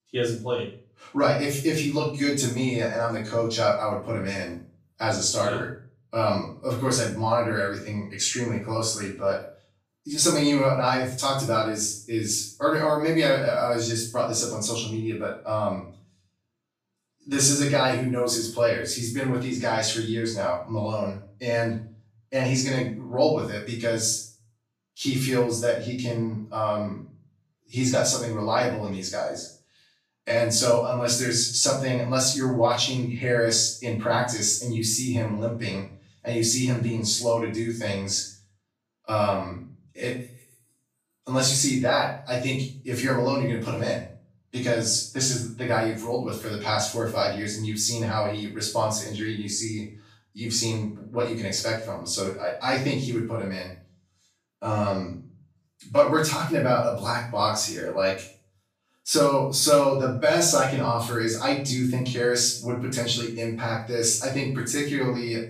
he hasn't played. Right. If if he looked good to me, and I'm the coach, I I would put him in as a starter. Yep. Um, of course, I'd monitor everything extremely closely. But just something you and I have talked about is is or or maybe I I was just brought this up on social media. But um, this is a guy who knows his players. He's been with these guys for years now, Malone, and and he's gonna roll with it because he feels that he can. Um, he's got something reliable in these guys and so unless there's something unless you're watching Harris in practice and you see him limping and you see him being slow to do things um it, unless you see that i think if you're Malone you're going to put him in because this is the guy you've rolled with for the past 4 or 5 years and you've seen how he responds to injury and you see you've seen what you can expect from him so i i think he would put him in um but we're talking about a black box here like so so the best I can offer is I do think Harris would potentially impact this. I think particularly